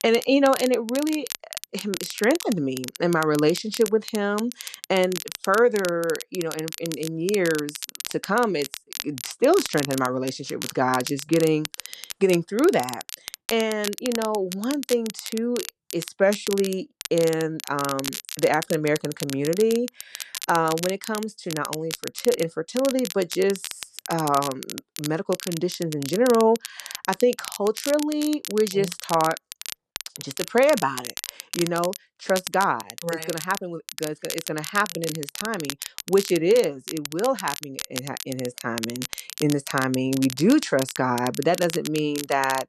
and you know and it really him, it strengthened me in my relationship with him, and further, you know, in in, in years to come, it's it still strengthened my relationship with God. Just getting, getting through that, and you know, one thing too, especially in um the African American community, uh, when it comes to not only infert- infertility but just um medical conditions in general, I think culturally we're just mm-hmm. taught. Just to pray about it, you know. Trust God; right. it's gonna happen. with It's going happen in His timing, which it is. It will happen in in His timing. In this timing, we do trust God, but that doesn't mean that